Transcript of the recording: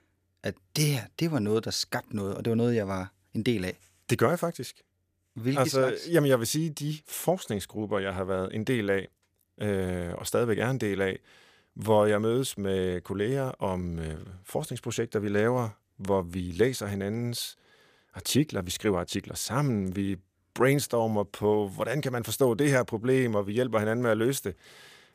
at det her, det var noget, der skabte noget, og det var noget, jeg var en del af. Det gør jeg faktisk. Hvilket altså, slags? Jamen, jeg vil sige, de forskningsgrupper, jeg har været en del af, øh, og stadigvæk er en del af, hvor jeg mødes med kolleger om øh, forskningsprojekter, vi laver, hvor vi læser hinandens artikler, vi skriver artikler sammen, vi brainstormer på, hvordan kan man forstå det her problem, og vi hjælper hinanden med at løse det.